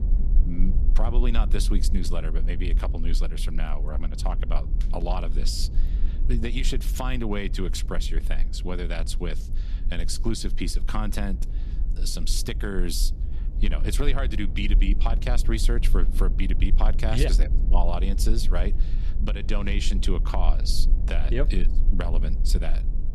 probably not this week's newsletter but maybe a couple newsletters from now where i'm going to talk about a lot of this that you should find a way to express your things, whether that's with an exclusive piece of content, some stickers. You know, it's really hard to do B two B podcast research for for B two B podcast because yeah. they have small audiences, right? But a donation to a cause that yep. is relevant to that